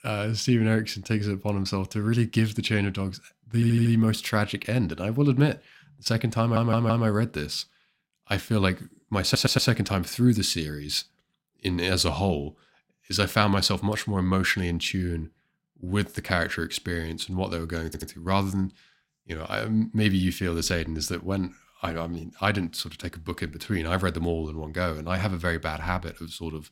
uh, steven erickson takes it upon himself to really give the chain of dogs the most tragic end. and i will admit, the second time i read this, i feel like my second time through the series, in as a whole is i found myself much more emotionally in tune with the character experience and what they were going through rather than you know I, maybe you feel this Aiden, is that when I, I mean i didn't sort of take a book in between i've read them all in one go and i have a very bad habit of sort of